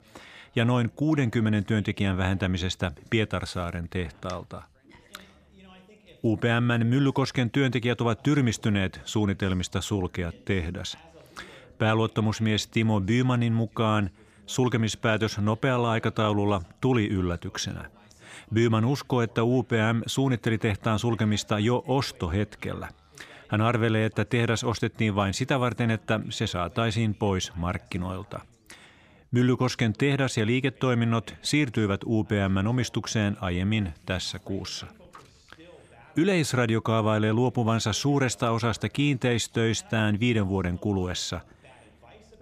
ja noin 60 työntekijän vähentämisestä Pietarsaaren tehtaalta. UPMn myllykosken työntekijät ovat tyrmistyneet suunnitelmista sulkea tehdas. Pääluottamusmies Timo Byymanin mukaan sulkemispäätös nopealla aikataululla tuli yllätyksenä. Byman uskoo, että UPM suunnitteli tehtaan sulkemista jo ostohetkellä. Hän arvelee, että tehdas ostettiin vain sitä varten, että se saataisiin pois markkinoilta. Myllykosken tehdas ja liiketoiminnot siirtyivät UPMn omistukseen aiemmin tässä kuussa. Yleisradio kaavailee luopuvansa suuresta osasta kiinteistöistään viiden vuoden kuluessa –